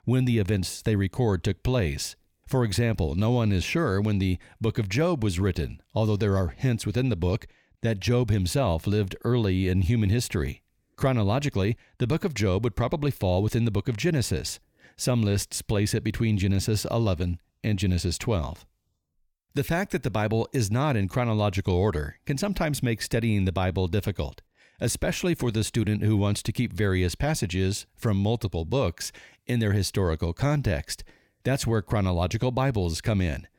when the events they record took place. For example, no one is sure when the book of Job was written, although there are hints within the book that Job himself lived early in human history. Chronologically, the book of Job would probably fall within the book of Genesis. Some lists place it between Genesis 11 and Genesis 12. The fact that the Bible is not in chronological order can sometimes make studying the Bible difficult, especially for the student who wants to keep various passages from multiple books in their historical context. That's where chronological Bibles come in.